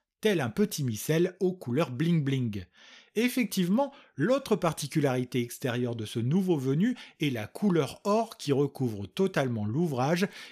tel un petit missel aux couleurs bling-bling. Effectivement, l'autre particularité extérieure de ce nouveau venu est la couleur or qui recouvre totalement l'ouvrage,